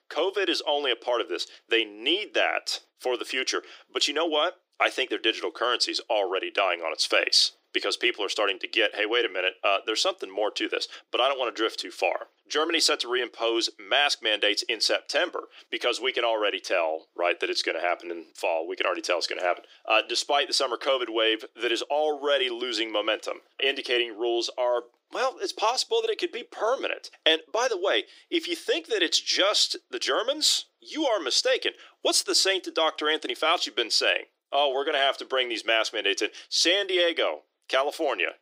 COVID is only a part of this. They need that for the future. But you know what? I think their digital currency is already dying on its face. Because people are starting to get, hey, wait a minute, uh, there's something more to this. But I don't want to drift too far. Germany set to reimpose mask mandates in September because we can already tell, right, that it's going to happen in fall. We can already tell it's going to happen uh, despite the summer COVID wave that is already losing momentum, indicating rules are well. It's possible that it could be permanent. And by the way, if you think that it's just the Germans, you are mistaken. What's the saint that Dr. Anthony Fauci been saying? Oh, we're going to have to bring these mask mandates in San Diego. California,